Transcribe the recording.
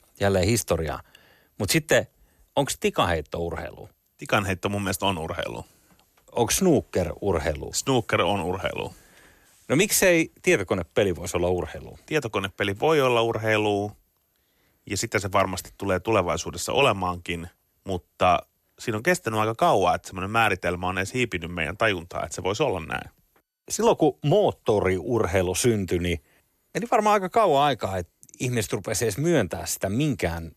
jälleen historiaa. Mutta sitten, onko tikanheitto urheilu? Tikanheitto mun mielestä on urheilu. Onko snooker urheilu? Snooker on urheilu. No miksei tietokonepeli voisi olla urheilu? Tietokonepeli voi olla urheilu, ja sitten se varmasti tulee tulevaisuudessa olemaankin. Mutta siinä on kestänyt aika kauan, että semmoinen määritelmä on edes hiipinyt meidän tajuntaan, että se voisi olla näin. Silloin kun moottoriurheilu syntyi, niin meni varmaan aika kauan aikaa, että ihmiset turkeisies myöntää sitä minkään